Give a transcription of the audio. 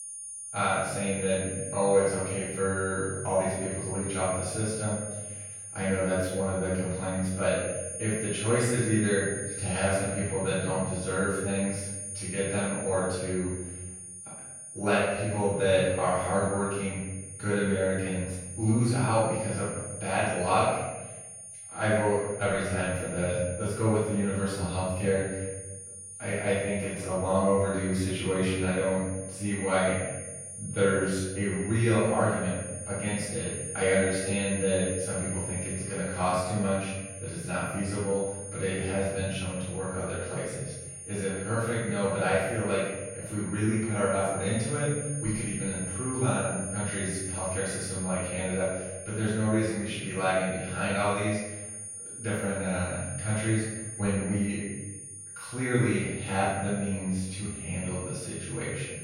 uh, saying that, oh, it's okay for all these people to leech off the system i know that's one of the complaints but if the choice is either to have some people that don't deserve things to get them or to let people that are hardworking good americans lose out because of bad luck i vote every time for the let's go with the universal health care I, I think it's a long overdue situation i don't see why there's a real argument Against it. I understand that some people think it's going to cost too much, that it's not feasible, but it has been shown to work other places. Is it perfect? No, but I feel like if we really put our effort into it, we could even improve on countries' healthcare system like Canada. But there's no reason we should be lagging behind all these different uh, countries when we clearly have the means to handle the situation.